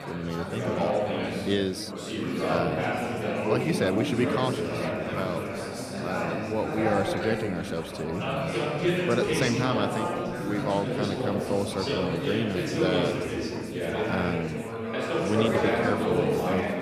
to me to think about, is uh, like you said, we should be cautious about uh, what we are subjecting ourselves to. But at the same time, I think we've all kind of come full circle in agreement that um, we need to be careful of of